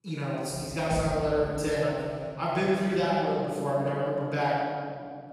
you know he's got to sign the letter of intent. I've I've been through that road before. I mean, I remember back. I was at